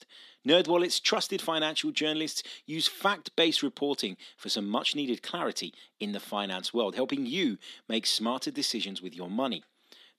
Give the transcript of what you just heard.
NerdWallet's trusted financial journalists use fact-based reporting for some much-needed clarity in the finance world, helping you make smarter decisions with your money.